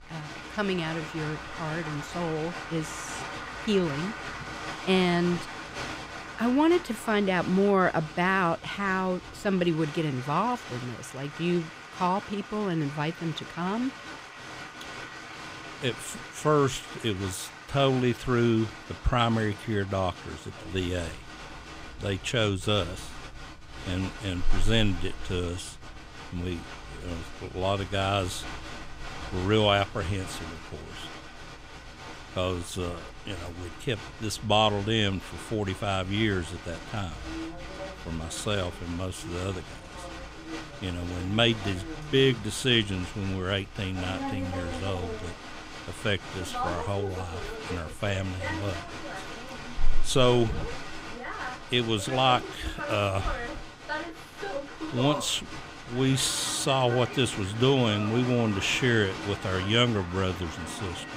uh, coming out of your heart and soul is healing and i wanted to find out more about how somebody would get involved in this like do you call people and invite them to come at f- first, it was totally through the primary care doctors at the VA. They chose us and, and presented it to us. And we, you know, a lot of guys were real apprehensive, of course, because, uh, you know, we'd kept this bottled in for 45 years at that time for myself and most of the other guys. You know, we made these big decisions when we were 18, 19 years old that, Affect us for our whole life and our family and loved ones. So it was like uh, once we saw what this was doing, we wanted to share it with our younger brothers and